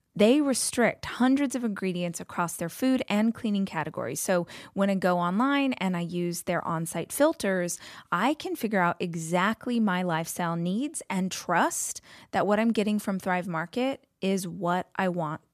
They restrict hundreds of ingredients across their food and cleaning categories. So when I go online and I use their on site filters, I can figure out exactly my lifestyle needs and trust that what I'm getting from Thrive Market is what I want